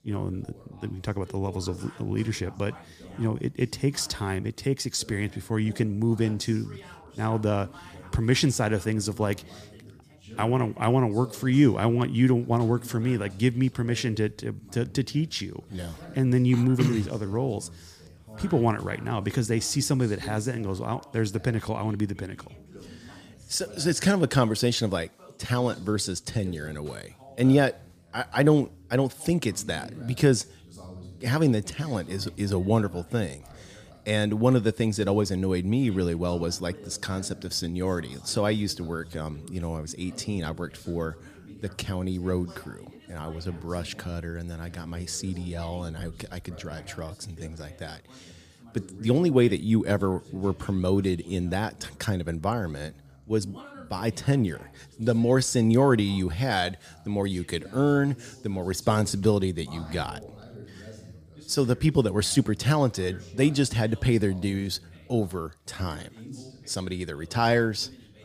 you know and we can talk about the levels of leadership but you know it, it takes time it takes experience before you can move into now the permission side of things of like I want to. I want to work for you. I want you to want to work for me. Like, give me permission to to to, to teach you. Yeah. No. And then you move into these other roles. People want it right now because they see somebody that has it and goes, "Well, there's the pinnacle. I want to be the pinnacle." So, so it's kind of a conversation of like talent versus tenure in a way. And yet, I, I don't. I don't think it's that because having the talent is is a wonderful thing. And one of the things that always annoyed me really well was like this concept of seniority. So I used to work, um, you know, I was 18, I worked for the county road crew and I was a brush cutter. And then I got my CDL and I, I could drive trucks and things like that. But the only way that you ever were promoted in that kind of environment was by tenure. The more seniority you had, the more you could earn, the more responsibility that you got. So the people that were super talented, they just had to pay their dues over time. Somebody either retires,